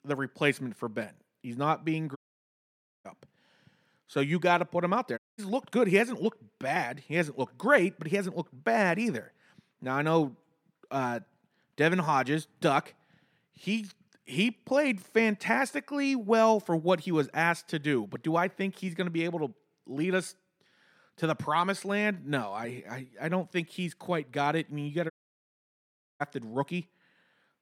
the replacement for Ben. He's not being groomed backup. So you got to put him out there, he's looked good. He hasn't looked bad. He hasn't looked great, but he hasn't looked bad either. Now I know uh, Devin Hodges, Duck. He he played fantastically well for what he was asked to do. But do I think he's going to be able to? Lead us to the promised land? No, I, I, I, don't think he's quite got it. I mean, you got to undrafted rookie,